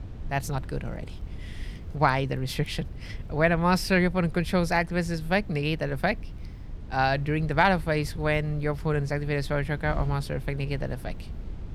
That's not good already. Why the restriction? When a monster your opponent controls activates this effect, negate that effect. Uh during the battle phase when your opponent's activates a spell and card or monster effect, negate that effect. You